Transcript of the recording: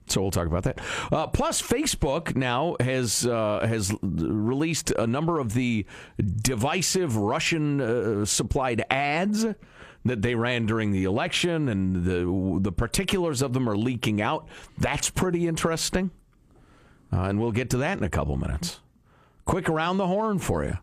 so we'll talk about that. Uh, plus, Facebook now has uh, has released a number of the divisive Russian-supplied uh, ads that they ran during the election, and the the particulars of them are leaking out. That's pretty interesting, uh, and we'll get to that in a couple minutes. Quick around the horn for you.